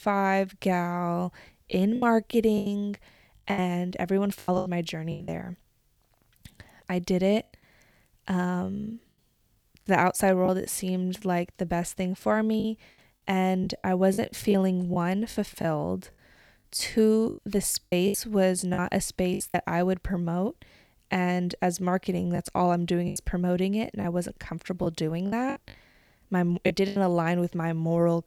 five gal in marketing. And everyone followed my journey there. I did it um, to the outside world. It seemed like the best thing for me, and I wasn't feeling one fulfilled. Two, the space was not a space that I would promote, and as marketing, that's all I'm doing is promoting it, and I wasn't comfortable doing that. My it didn't align with my moral